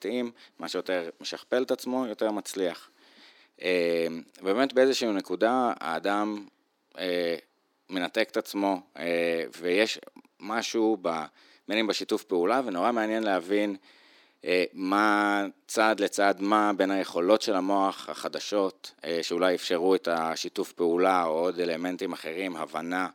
מה שיותר משכפל את עצמו, יותר מצליח. באמת באיזושהי נקודה האדם מנתק את עצמו, ויש... משהו ב... אם בשיתוף פעולה, ונורא מעניין להבין אה, מה צעד לצעד מה בין היכולות של המוח החדשות, אה, שאולי אפשרו את השיתוף פעולה, או עוד אלמנטים אחרים, הבנה